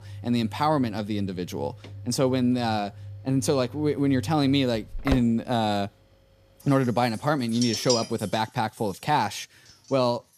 and the empowerment of the individual and so when uh, and so like w- when you're telling me like in uh, in order to buy an apartment you need to show up with a backpack full of cash Well,